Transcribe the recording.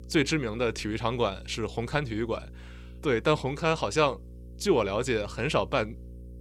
最知名的体育场馆是红磡体育馆。对，但红磡好像据我了解很少办